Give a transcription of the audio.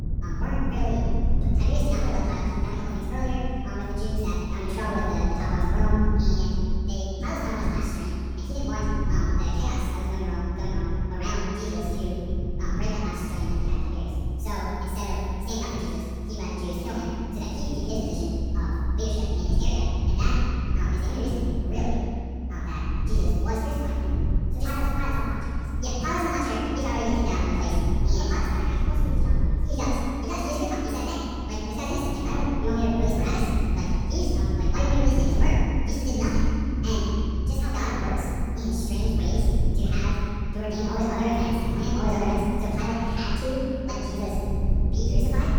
um, weren't really. P- Tiberius did not really like Pilate. He'd done a couple things earlier um, with the Jews that got him in trouble with the the top dogs in Rome. And they Pilate was kind of on his last string, and he didn't want um, the chaos that was going around going on around Jesus to um, break that last strand that he had with Tiberius. So instead of standing up for Jesus. He let the Jews kill him so that he could keep his position of leadership in his area, and that um, is the only reason, really, um, that Jesus was crucified. And so just, Pilate's, Pilate's on the hot chair, basically. Yeah, Pilate's in the hot chair. He's about ready to get kicked out and replaced. And but Pilate's the kind of guy he wants to do his job right. He is he a does. Good cop. He does. He is a good cop. He said, "Hey, like this guy's innocent. Like I don't. You want me to release Barabbas? Like." He's um like why do you want me to release him? He's a murderer. Jesus did nothing. And just how God works in strange ways to have to ordain all those other events and plan all those other events so Pilate had to let Jesus be crucified